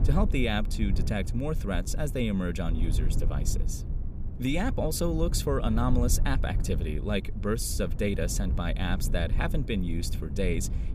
to help the app to detect more threats as they emerge on users' devices. The app also looks for anomalous app activity, like bursts of data sent by apps that haven't been used for days,